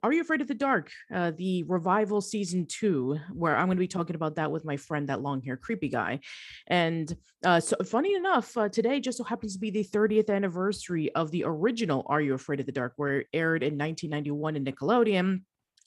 uh, are you afraid of the dark? Uh, the revival season two, where i'm going to be talking about that with my friend, that long hair creepy guy. and uh, so funny enough, uh, today just so happens to be the 30th anniversary of the original "Are You Afraid of the Dark?" where it aired in 1991 in Nickelodeon,